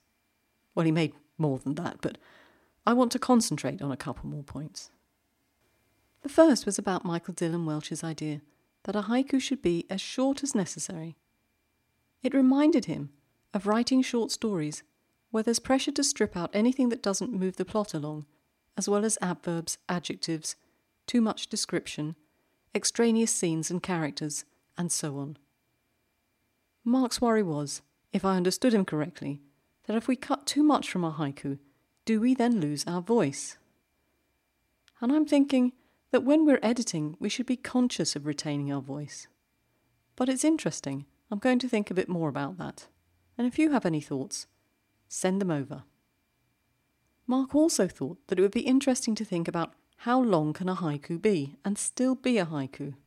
Well, he made more than that, but I want to concentrate on a couple more points. The first was about Michael Dillon Welch's idea that a haiku should be as short as necessary it reminded him of writing short stories where there's pressure to strip out anything that doesn't move the plot along as well as adverbs adjectives too much description extraneous scenes and characters and so on mark's worry was if i understood him correctly that if we cut too much from a haiku do we then lose our voice and i'm thinking that when we're editing we should be conscious of retaining our voice but it's interesting i'm going to think a bit more about that and if you have any thoughts send them over mark also thought that it would be interesting to think about how long can a haiku be and still be a haiku